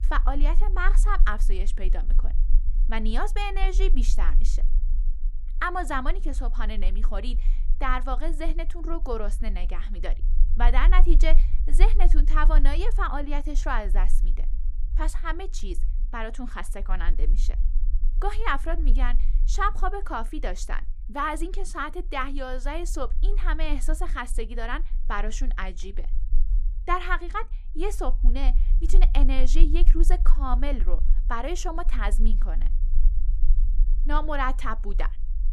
فعالیت مغز هم افزایش پیدا میکنه و نیاز به انرژی بیشتر میشه. اما زمانی که صبحانه نمیخورید در واقع ذهنتون رو گرسنه نگه میدارید و در نتیجه ذهنتون توانایی فعالیتش رو از دست میده. پس همه چیز براتون خسته کننده میشه. گاهی افراد میگن شب خواب کافی داشتن و از اینکه ساعت ده یازده صبح این همه احساس خستگی دارن براشون عجیبه. در حقیقت یه صبحونه میتونه انرژی یک روز کامل رو برای شما تضمین کنه. نامرتب بودن